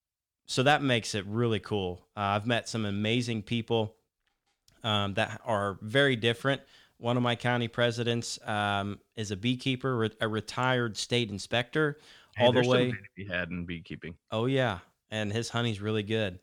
So that makes it really cool. Uh, I've met some amazing people um, that are very different. One of my county presidents um, is a beekeeper, a retired state inspector, all the way. He had in beekeeping. Oh yeah, and his honey's really good.